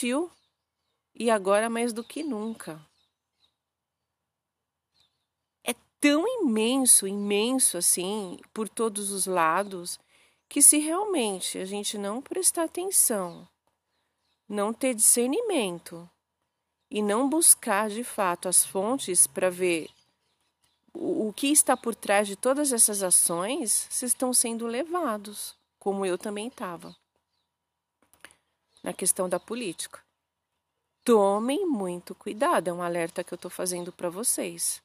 e agora mais do que nunca. É tão imenso, imenso assim, por todos os lados, que se realmente a gente não prestar atenção, não ter discernimento e não buscar de fato as fontes para ver o que está por trás de todas essas ações se estão sendo levados como eu também estava na questão da política tomem muito cuidado é um alerta que eu estou fazendo para vocês